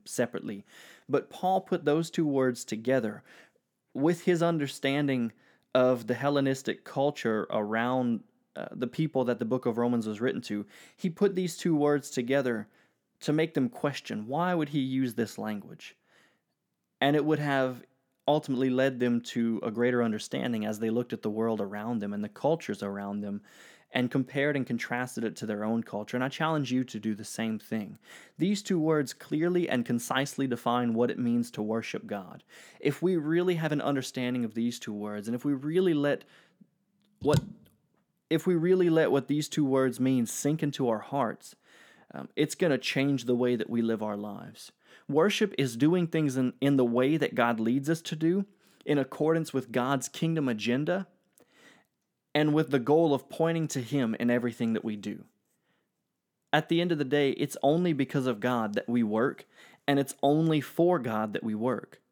separately. But Paul put those two words together with his understanding of the Hellenistic culture around uh, the people that the book of Romans was written to. He put these two words together to make them question why would he use this language and it would have ultimately led them to a greater understanding as they looked at the world around them and the cultures around them and compared and contrasted it to their own culture and i challenge you to do the same thing. these two words clearly and concisely define what it means to worship god if we really have an understanding of these two words and if we really let what if we really let what these two words mean sink into our hearts. Um, it's going to change the way that we live our lives. Worship is doing things in, in the way that God leads us to do, in accordance with God's kingdom agenda, and with the goal of pointing to Him in everything that we do. At the end of the day, it's only because of God that we work, and it's only for God that we work.